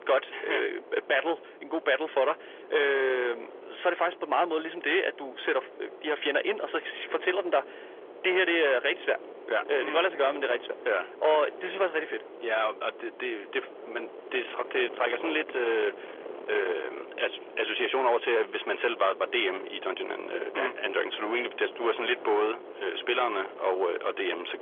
godt battle, en god battle for dig, så er det faktisk på meget måde ligesom det, at du sætter de her fjender ind, og så fortæller den dig, det her det er rigtig svært. Ja. Det kan godt lade sig gøre, men det er rigtig svært. Ja. Og det synes jeg er faktisk er rigtig fedt. Ja, og det, det, det, man, det, det trækker sådan lidt... Øh association over til, hvis man selv var, var DM i Dungeon and, uh, mm. and Dragons. Så du er, egentlig, du er sådan lidt både uh, spillerne og, uh, og DM, så